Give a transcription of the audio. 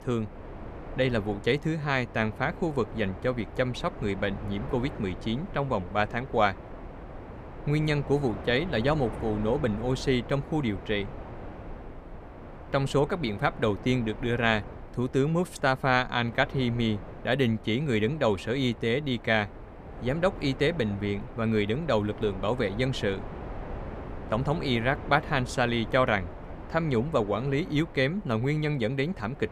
thương. Đây là vụ cháy thứ hai tàn phá khu vực dành cho việc chăm sóc người bệnh nhiễm COVID-19 trong vòng 3 tháng qua. Nguyên nhân của vụ cháy là do một vụ nổ bình oxy trong khu điều trị. Trong số các biện pháp đầu tiên được đưa ra, Thủ tướng Mustafa al kathimi đã đình chỉ người đứng đầu Sở Y tế Dika, Giám đốc Y tế Bệnh viện và người đứng đầu Lực lượng Bảo vệ Dân sự. Tổng thống Iraq Bashan Sali cho rằng, tham nhũng và quản lý yếu kém là nguyên nhân dẫn đến thảm